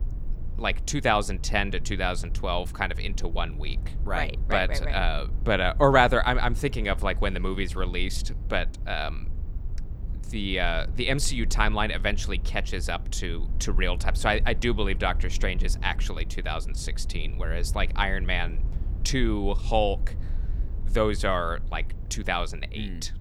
Like 2010 to 2012, kind of into one week. Right. right, right but, right, right. Uh, but, uh, or rather, I'm, I'm thinking of like when the movie's released, but um, the, uh, the MCU timeline eventually catches up to, to real time. So I, I do believe Doctor Strange is actually 2016, whereas like Iron Man 2, Hulk, those are like 2008.